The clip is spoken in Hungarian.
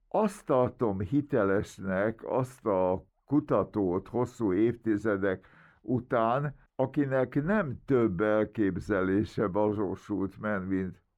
azt tartom hitelesnek azt a kutatót hosszú évtizedek után, akinek nem több elképzelése bazósult men, mint